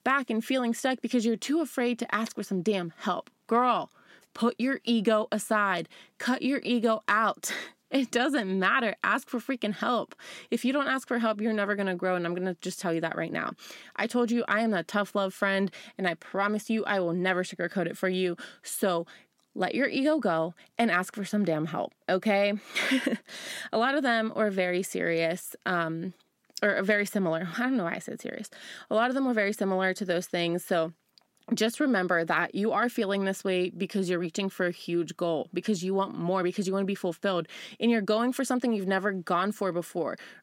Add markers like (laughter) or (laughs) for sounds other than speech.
back and feeling stuck because you're too afraid to ask for some damn help. Girl. Put your ego aside. Cut your ego out. It doesn't matter. Ask for freaking help. If you don't ask for help, you're never going to grow. And I'm going to just tell you that right now. I told you I am a tough love friend, and I promise you I will never sugarcoat it for you. So let your ego go and ask for some damn help. Okay. (laughs) a lot of them were very serious um, or very similar. I don't know why I said serious. A lot of them were very similar to those things. So just remember that you are feeling this way because you're reaching for a huge goal, because you want more, because you want to be fulfilled, and you're going for something you've never gone for before,